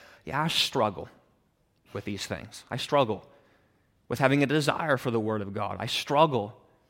Yeah, I struggle with these things. I struggle with having a desire for the Word of God. I struggle